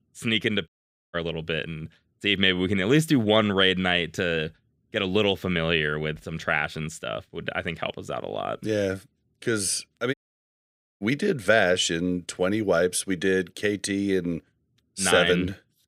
sneak into PTR a little bit and see if maybe we can at least do one raid night to get a little familiar with some trash and stuff. It would I think help us out a lot? Yeah. Because I mean, we did Vash in twenty wipes. We did KT in nine,